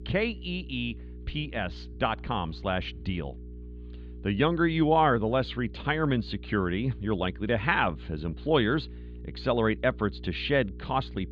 K E E P S.com/deal. The younger you are, the less retirement security you're likely to have as employers accelerate efforts to shed costly